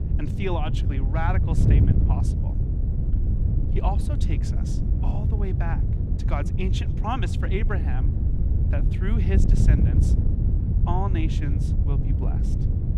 and theologically radical statement possible, he also takes us all the way back to God's ancient promise for Abraham that through his descendants, all nations will be blessed.